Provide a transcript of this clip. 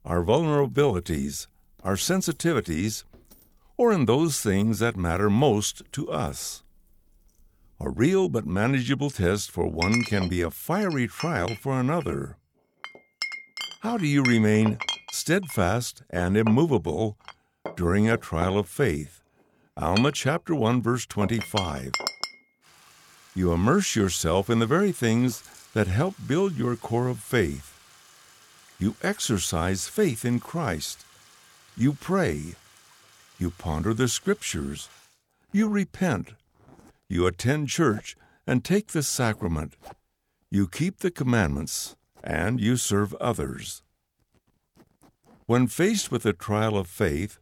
our vulnerabilities our sensitivities or in those things that matter most to us a real but manageable test for one can be a fiery trial for another how do you remain steadfast and immovable during a trial of faith alma chapter 1 verse 25 You immerse yourself in the very things that help build your core of faith. You exercise faith in Christ. You pray. You ponder the Scriptures. You repent. You attend church and take the sacrament. You keep the commandments and you serve others. When faced with a trial of faith,